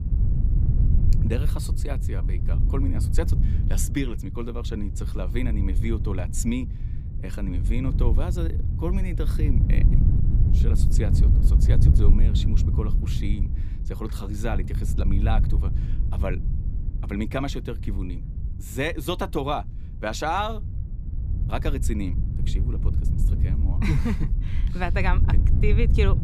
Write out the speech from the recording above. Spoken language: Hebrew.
דרך אסוציאציה בעיקר. כל מיני אסוציאציות, להסביר לעצמי, כל דבר שאני צריך להבין, אני מביא אותו לעצמי, איך אני מבין אותו, ואז כל מיני דרכים של אסוציאציות. אסוציאציות זה אומר שימוש בכל החושים, זה יכול להיות חריזה להתייחס למילה הכתובה, אבל... אבל מכמה שיותר כיוונים, זה, זאת התורה, והשאר, רק הרציניים. תקשיבו לפודקאסט, משחקי המוח. ואתה גם כן. אקטיבית, כאילו,